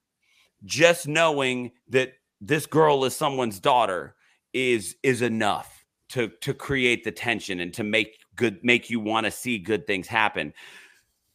just knowing that this girl is someone's daughter is is enough to to create the tension and to make good make you want to see good things happen